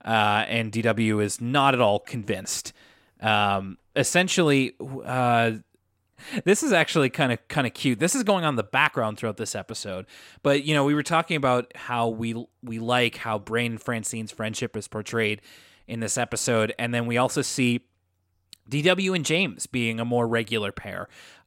and DW is not at all convinced. Um, Essentially, uh, this is actually kind of kind of cute. This is going on in the background throughout this episode. But you know, we were talking about how we we like how Brain and Francine's friendship is portrayed in this episode, and then we also see D.W. and James being a more regular pair.